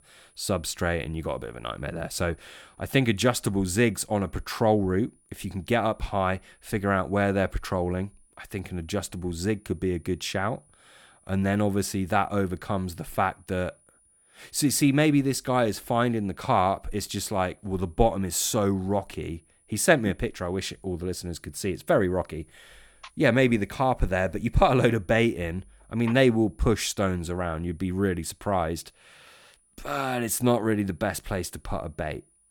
substrate, and you got a bit of a nightmare there. So, I think adjustable zigs on a patrol route, if you can get up high, figure out where they're patrolling. I think an adjustable zig could be a good shout. And then, obviously, that overcomes the fact that. So, you see, maybe this guy is finding the carp. It's just like, well, the bottom is so rocky. He sent me a picture, I wish all the listeners could see. It's very rocky. Yeah, maybe the carp are there, but you put a load of bait in. I mean, they will push stones around. You'd be really surprised. But it's not really the best place to put a bait.